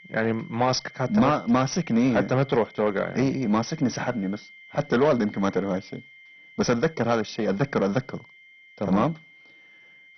يعني ماسكك حتى ما, ما ماسكني إيه. حتى ما تروح توقع يعني إي إي ماسكني سحبني بس حتى الوالدة يمكن ما تعرف هذا الشيء بس أتذكر هذا الشيء أتذكر أتذكره أتذكره تمام